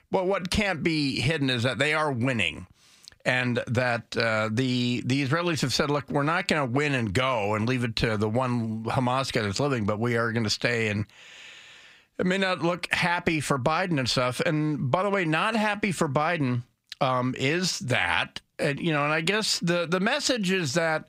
well, what can't be hidden is that they are winning, and that uh, the the Israelis have said, "Look, we're not going to win and go and leave it to the one Hamas guy that's living, but we are going to stay and." It may not look happy for Biden and stuff. And by the way, not happy for Biden um, is that and, you know. And I guess the, the message is that